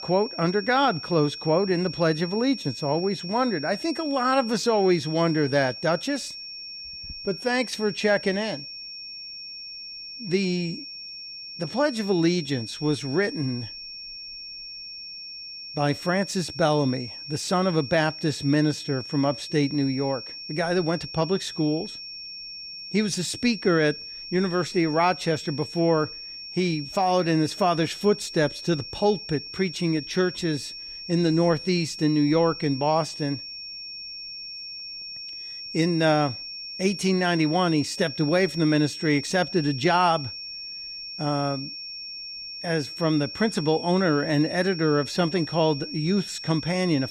quote, under God, close quote, in the Pledge of Allegiance? Always wondered. I think a lot of us always wonder that, Duchess. But thanks for checking in. The, the Pledge of Allegiance was written by Francis Bellamy, the son of a Baptist minister from upstate New York, a guy that went to public schools. He was a speaker at University of Rochester before he followed in his father's footsteps to the pulpit preaching at churches in the Northeast in New York and Boston. In uh, 1891, he stepped away from the ministry, accepted a job, uh, as from the principal owner and editor of something called Youth's Companion, a